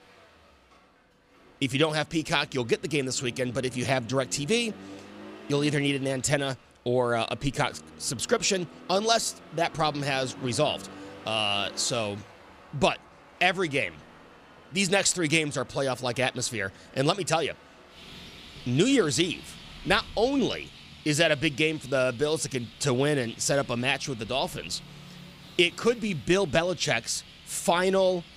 if you don't have Peacock, you'll get the game this weekend. But if you have DirecTV, you'll either need an antenna or a Peacock subscription unless that problem has resolved. Uh, so, but every game, these next three games are playoff like atmosphere. And let me tell you, New Year's Eve, not only. Is that a big game for the Bills to get, to win and set up a match with the Dolphins? It could be Bill Belichick's final